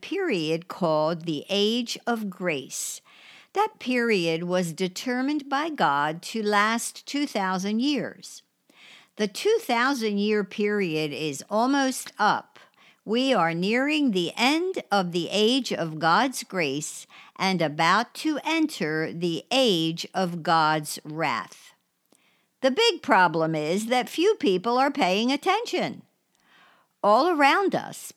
period called the Age of Grace. That period was determined by God to last 2,000 years. The 2000 year period is almost up. We are nearing the end of the age of God's grace and about to enter the age of God's wrath. The big problem is that few people are paying attention. All around us,